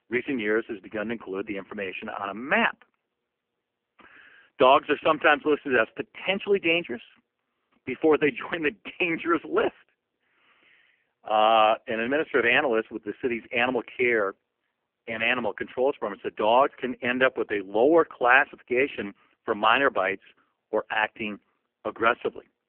recent years has begun to include the information on a map. Dogs are sometimes listed as potentially dangerous before they join the dangerous list. Uh, an administrative analyst with the city's animal care and animal control department said dogs can end up with a lower classification for minor bites or acting dangerous. Aggressively,